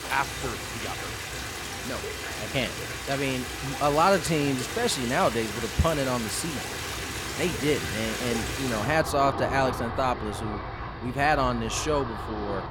after he got hurt. No, I can't. I mean, a lot of teams, especially nowadays, would have punted on the season. They didn't. And, and you know, hats off to Alex Anthopoulos, who we've had on this show before.